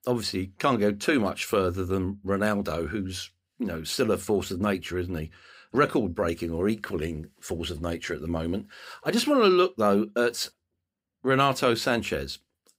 obviously you can't go too much further than Ronaldo, who's, you know, still a force of nature, isn't he? Record breaking or equaling force of nature at the moment. I just want to look though at Renato Sanchez.